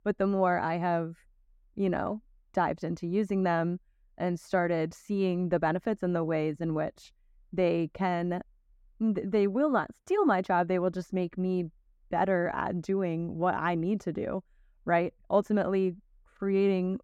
but the more i have you know dived into using them and started seeing the benefits and the ways in which they can they will not steal my job they will just make me better at doing what i need to do right ultimately creating